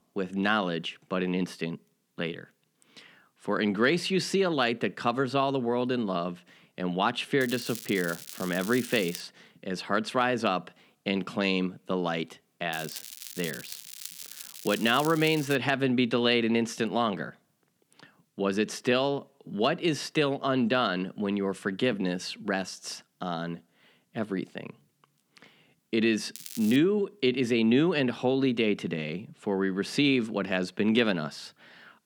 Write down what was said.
with knowledge but an instant later for in grace you see a light that covers all the world in love and watch fear disappear from every face as hearts rise up and claim the light as theirs what now remains that heaven be delayed an instant longer was it still what is still undone when your forgiveness rests on everything. It is new, it is a new and holy day today for we receive what has been given us.